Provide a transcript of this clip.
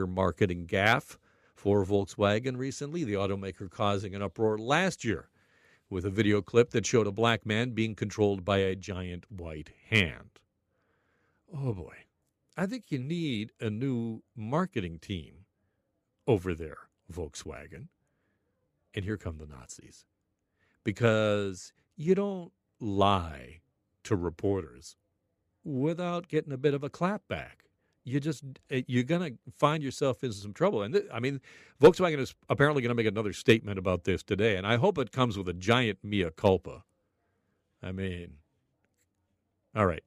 marketing gaffe for Volkswagen recently. The automaker causing an uproar last year with a video clip that showed a black man being controlled by a giant white hand. Oh boy. I think you need a new marketing team over there, Volkswagen. And here come the Nazis. Because. You don't lie to reporters without getting a bit of a clapback. You you're just you going to find yourself in some trouble. And th- I mean, Volkswagen is apparently going to make another statement about this today, and I hope it comes with a giant mea culpa. I mean, all right,